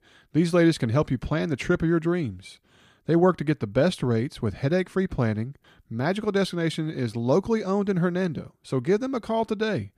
these ladies can help you plan the trip of your dreams. They work to get the best rates with headache free planning. Magical Destination is locally owned in Hernando, so give them a call today